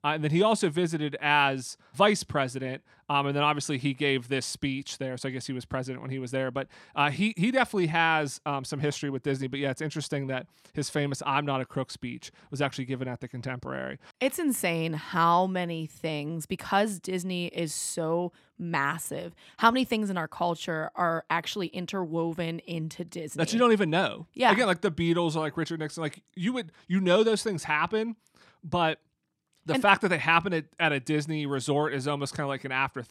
uh, and then he also visited as vice president. Um, and then obviously he gave this speech there, so I guess he was president when he was there. But uh, he he definitely has um, some history with Disney. But yeah, it's interesting that his famous "I'm not a crook" speech was actually given at the Contemporary. It's insane how many things because Disney is so. Massive. How many things in our culture are actually interwoven into Disney? That you don't even know. Yeah. Again, like the Beatles or like Richard Nixon. Like you would you know those things happen, but the fact that they happen at at a Disney resort is almost kind of like an